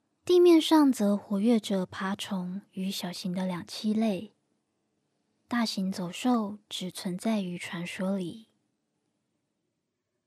地面上则活跃着爬虫与小型的两栖类，大型走兽只存在于传说里。